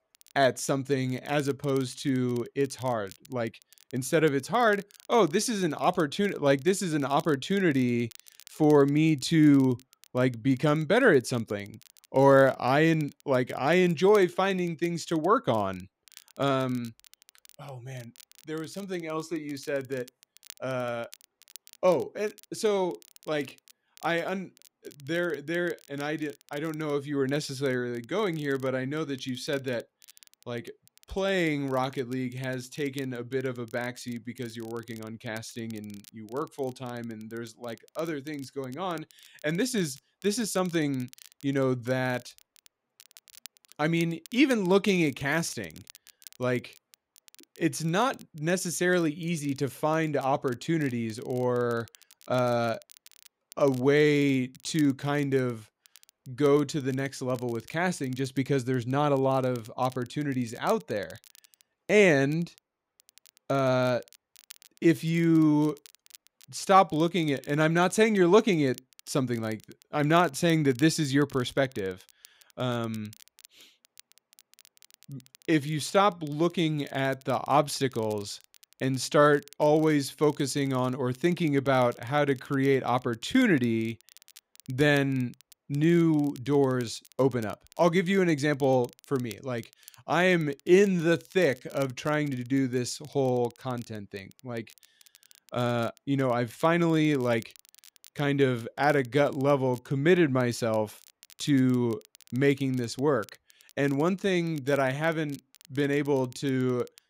at something as opposed to it's hard like instead of it's hard oh this is an opportunity like this is an opportunity for me to like become better at something or I in en- like I enjoy finding things to work on um oh man there was something else that you said that uh oh and so like I un there there and I did I don't know if you were necessarily going here but I know that you said that like playing rocket league has taken a bit of a backseat because you're working on casting and you work full time and there's like other things going on and this is this is something you know that i mean even looking at casting like it's not necessarily easy to find opportunities or uh a way to kind of go to the next level with casting just because there's not a lot of opportunities out there and uh if you stop looking at and I'm not saying you're looking at something like I'm not saying that this is your perspective um if you stop looking at the obstacles and start always focusing on or thinking about how to create opportunity then new doors open up. I'll give you an example for me. Like I am in the thick of trying to do this whole content thing. Like uh you know, I've finally like kind of at a gut level committed myself to making this work. And one thing that I haven't been able to